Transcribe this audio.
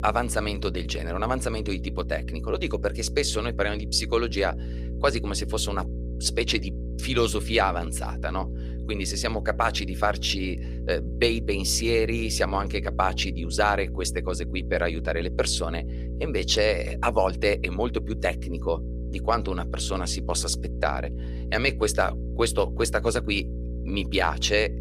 avanzamento del genere, un avanzamento di tipo tecnico. Lo dico perché spesso noi parliamo di psicologia quasi come se fosse una specie di filosofia avanzata, no? Quindi, se siamo capaci di farci eh, bei pensieri, siamo anche capaci di usare queste cose qui per aiutare le persone. Invece, a volte è molto più tecnico di quanto una persona si possa aspettare. E a me, questa, questo, questa cosa qui. Mi piace